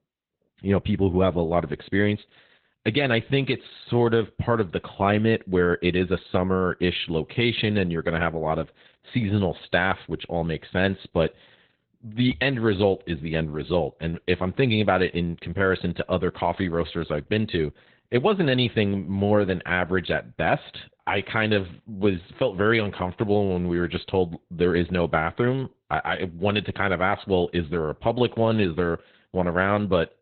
you know, people who have a lot of experience. Again, I think it's sort of part of the climate where it is a summer ish location, and you're going to have a lot of seasonal staff, which all makes sense, but the end result is the end result and if i'm thinking about it in comparison to other coffee roasters i've been to it wasn't anything more than average at best i kind of was felt very uncomfortable when we were just told there is no bathroom i, I wanted to kind of ask well is there a public one is there one around but